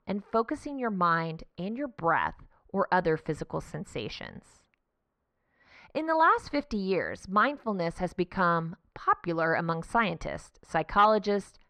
and focusing your mind and your breath or other physical sensations. In the last 50 years, mindfulness has become popular among scientists, psychologists,